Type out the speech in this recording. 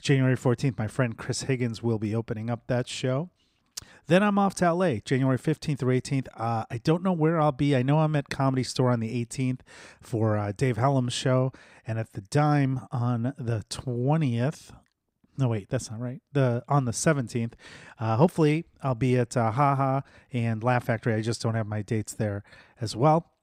January 14th. My friend Chris Higgins will be opening up that show. Then I'm off to LA, January 15th or 18th. Uh, I don't know where I'll be. I know I'm at Comedy Store on the 18th for uh, Dave Hellum's show, and at The Dime on the 20th. No, wait, that's not right. The On the 17th. Uh, hopefully, I'll be at Haha uh, ha and Laugh Factory. I just don't have my dates there as well.